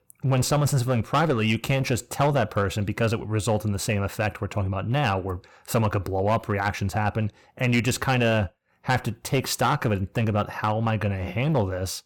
when someone says something privately, you can't just tell that person because it would result in the same effect we're talking about now, where someone could blow up, reactions happen, and you just kinda have to take stock of it and think about how am I gonna handle this?